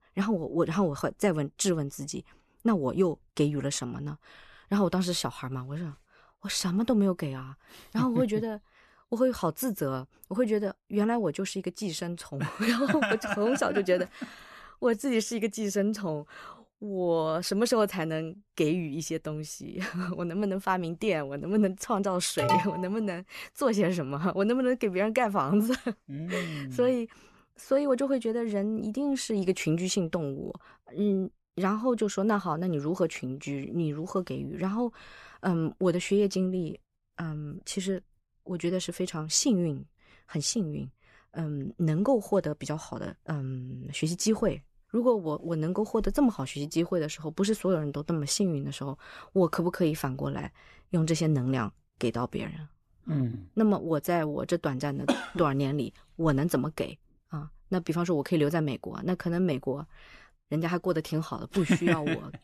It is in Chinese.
。然后我我，然后我会再问质问自己，那我又给予了什么呢？然后我当时小孩嘛，我说我什么都没有给啊。然后我会觉得我会好自责，我会觉得原来我就是一个寄生虫。然后我从小就觉得我自己是一个寄生虫。我什么时候才能给予一些东西？我能不能发明电？我能不能创造水？我能不能做些什么？我能不能给别人盖房子？嗯 ，所以，所以我就会觉得人一定是一个群居性动物，嗯，然后就说那好，那你如何群居？你如何给予？然后，嗯，我的学业经历，嗯，其实我觉得是非常幸运，很幸运，嗯，能够获得比较好的嗯学习机会。如果我我能够获得这么好学习机会的时候，不是所有人都那么幸运的时候，我可不可以反过来用这些能量给到别人？嗯，那么我在我这短暂的多少年里，我能怎么给啊？那比方说我可以留在美国，那可能美国人家还过得挺好的，不需要我